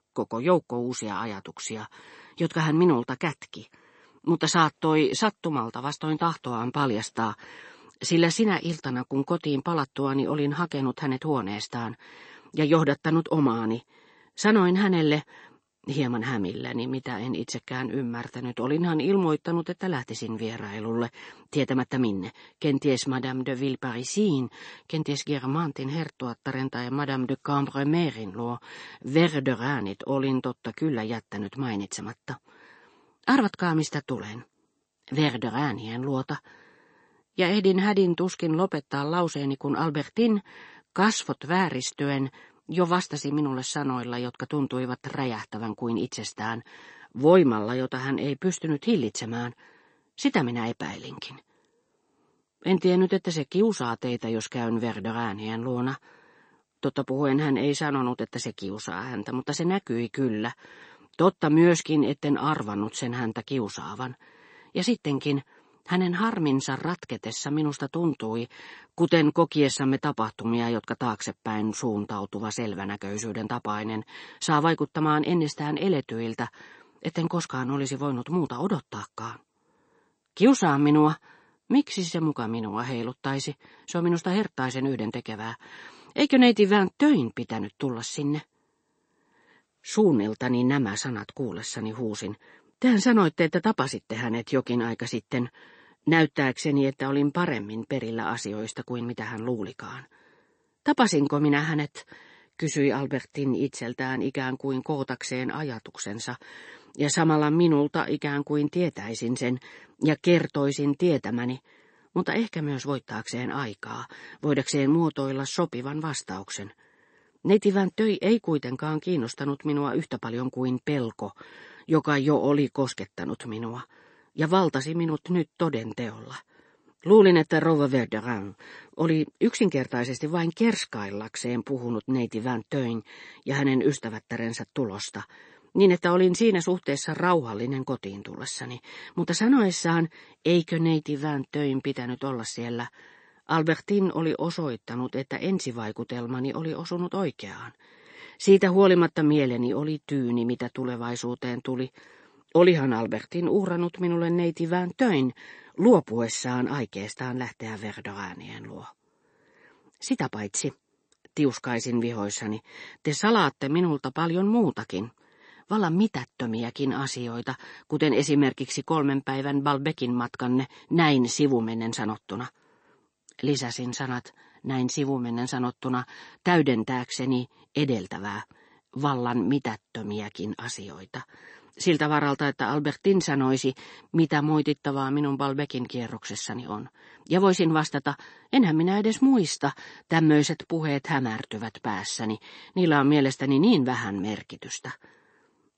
koko joukko uusia ajatuksia, jotka hän minulta kätki, mutta saattoi sattumalta vastoin tahtoaan paljastaa, sillä sinä iltana, kun kotiin palattuani olin hakenut hänet huoneestaan ja johdattanut omaani, sanoin hänelle, hieman hämilläni, mitä en itsekään ymmärtänyt. Olinhan ilmoittanut, että lähtisin vierailulle, tietämättä minne. Kenties Madame de Villeparisiin, kenties Germantin herttuattaren tai Madame de Cambremerin luo. Verderäänit olin totta kyllä jättänyt mainitsematta. Arvatkaa, mistä tulen. Verderäänien luota. Ja ehdin hädin tuskin lopettaa lauseeni, kun Albertin kasvot vääristyen – jo vastasi minulle sanoilla, jotka tuntuivat räjähtävän kuin itsestään, voimalla, jota hän ei pystynyt hillitsemään. Sitä minä epäilinkin. En tiennyt, että se kiusaa teitä, jos käyn Verderäänien luona. Totta puhuen hän ei sanonut, että se kiusaa häntä, mutta se näkyi kyllä. Totta myöskin, etten arvannut sen häntä kiusaavan. Ja sittenkin... Hänen harminsa ratketessa minusta tuntui, kuten kokiessamme tapahtumia, jotka taaksepäin suuntautuva selvänäköisyyden tapainen saa vaikuttamaan ennestään eletyiltä, etten koskaan olisi voinut muuta odottaakaan. Kiusaa minua. Miksi se muka minua heiluttaisi? Se on minusta herttaisen yhden tekevää. Eikö neiti vään töin pitänyt tulla sinne? Suunniltani nämä sanat kuullessani huusin, Tehän sanoitte, että tapasitte hänet jokin aika sitten, näyttääkseni, että olin paremmin perillä asioista kuin mitä hän luulikaan. Tapasinko minä hänet? kysyi Albertin itseltään ikään kuin kootaakseen ajatuksensa, ja samalla minulta ikään kuin tietäisin sen ja kertoisin tietämäni, mutta ehkä myös voittaakseen aikaa, voidakseen muotoilla sopivan vastauksen. Neiti töi ei kuitenkaan kiinnostanut minua yhtä paljon kuin pelko, joka jo oli koskettanut minua, ja valtasi minut nyt todenteolla. Luulin, että Rova Verderin oli yksinkertaisesti vain kerskaillakseen puhunut neiti Van Töin ja hänen ystävättärensä tulosta, niin että olin siinä suhteessa rauhallinen kotiin tullessani. Mutta sanoessaan, eikö neiti Van Töin pitänyt olla siellä Albertin oli osoittanut, että ensivaikutelmani oli osunut oikeaan. Siitä huolimatta mieleni oli tyyni, mitä tulevaisuuteen tuli. Olihan Albertin uhrannut minulle neitivään töin, luopuessaan aikeestaan lähteä verdoäänien luo. Sitä paitsi, tiuskaisin vihoissani, te salaatte minulta paljon muutakin. Valla mitättömiäkin asioita, kuten esimerkiksi kolmen päivän Balbekin matkanne näin sivumennen sanottuna. Lisäsin sanat näin sivumennen sanottuna, täydentääkseni edeltävää vallan mitättömiäkin asioita. Siltä varalta, että Albertin sanoisi, mitä moitittavaa minun Balbekin kierroksessani on. Ja voisin vastata, enhän minä edes muista, tämmöiset puheet hämärtyvät päässäni. Niillä on mielestäni niin vähän merkitystä.